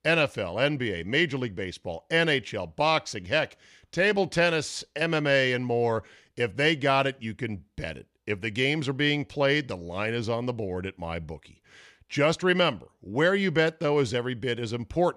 NFL, NBA, Major League Baseball, NHL, boxing, heck, table tennis, MMA and more. If they got it, you can bet it. If the games are being played, the line is on the board at my bookie. Just remember, where you bet though is every bit as